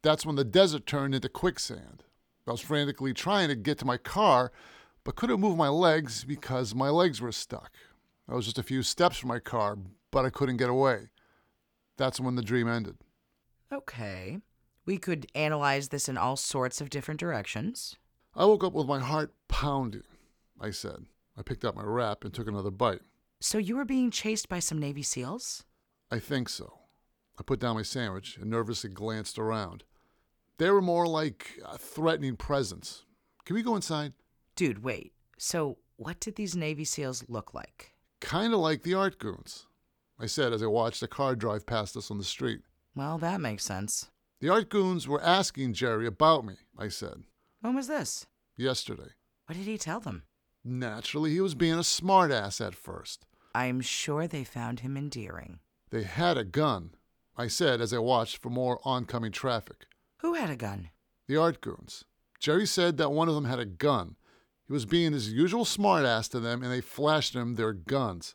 that's when the desert turned into quicksand. I was frantically trying to get to my car, but couldn't move my legs because my legs were stuck. I was just a few steps from my car, but I couldn't get away. That's when the dream ended. Okay. We could analyze this in all sorts of different directions. I woke up with my heart. Pounding, I said. I picked up my wrap and took another bite. So, you were being chased by some Navy SEALs? I think so. I put down my sandwich and nervously glanced around. They were more like a threatening presence. Can we go inside? Dude, wait. So, what did these Navy SEALs look like? Kind of like the Art Goons, I said as I watched a car drive past us on the street. Well, that makes sense. The Art Goons were asking Jerry about me, I said. When was this? Yesterday. What did he tell them? Naturally, he was being a smartass at first. I'm sure they found him endearing. They had a gun, I said as I watched for more oncoming traffic. Who had a gun? The art goons. Jerry said that one of them had a gun. He was being his usual smartass to them, and they flashed him their guns.